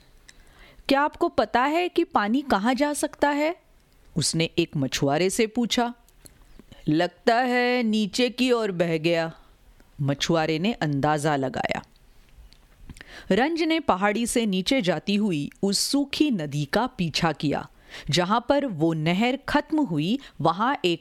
क्या आपको पता है कि पानी कहां जा सकता है उसने एक मछुआरे से पूछा लगता है नीचे की ओर बह गया मछुआरे ने अंदाजा लगाया रंज ने पहाड़ी से नीचे जाती हुई उस सूखी नदी का पीछा किया जहां पर वो नहर खत्म हुई वहां